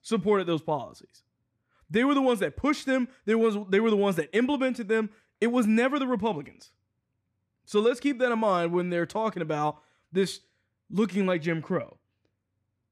supported those policies they were the ones that pushed them they were the ones that implemented them it was never the republicans so let's keep that in mind when they're talking about this looking like jim crow